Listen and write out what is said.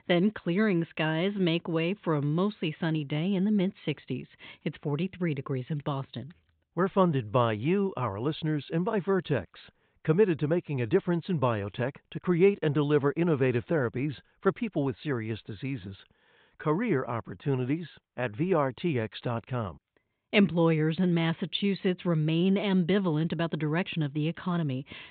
then clearing skies make way for a mostly sunny day in the mid- 60s. It's 43 degrees in Boston. We're funded by you, our listeners, and by Vertex. Committed to making a difference in biotech to create and deliver innovative therapies for people with serious diseases. Career opportunities at vrtx.com. Employers in Massachusetts remain ambivalent about the direction of the economy.